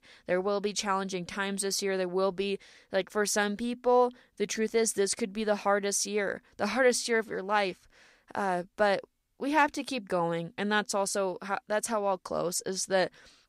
there will be challenging times this year there will be like for some people the truth is this could be the hardest year the hardest year of your life uh but we have to keep going and that's also how, that's how all close is that